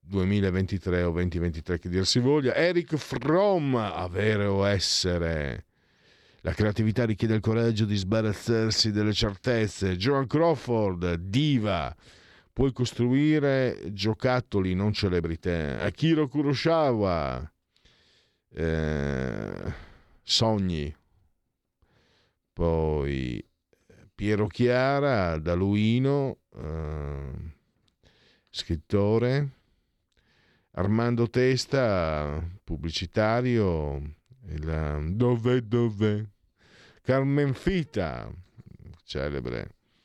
o 2023, che dir si voglia. Eric Fromm, avere o essere, la creatività richiede il coraggio di sbarazzarsi delle certezze. Joan Crawford, diva, puoi costruire giocattoli non celebrità. Akiro Kurosawa. Eh, sogni Poi Piero Chiara D'Aluino eh, scrittore Armando Testa pubblicitario dove la... dove Carmen Fita celebre